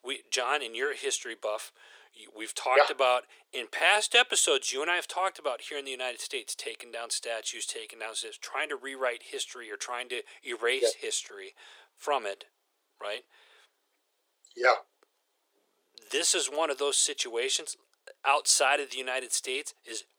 we John, in your history buff. We've talked yeah. about in past episodes. You and I have talked about here in the United States taking down statues, taking down, statues, trying to rewrite history or trying to erase yeah. history from it, right? Yeah. This is one of those situations outside of the United States. Is